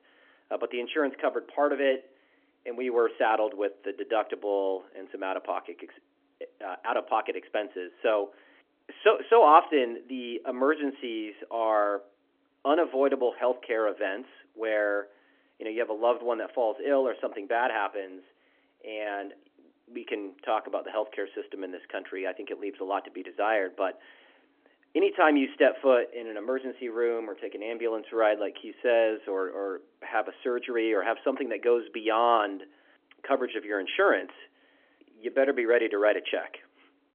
uh, but the insurance covered part of it and we were saddled with the deductible and some out of pocket ex- uh, out of pocket expenses so so so often the emergencies are unavoidable healthcare events where you know you have a loved one that falls ill or something bad happens and you we can talk about the healthcare system in this country. I think it leaves a lot to be desired. But anytime you step foot in an emergency room or take an ambulance ride, like he says, or, or have a surgery or have something that goes beyond coverage of your insurance, you better be ready to write a check.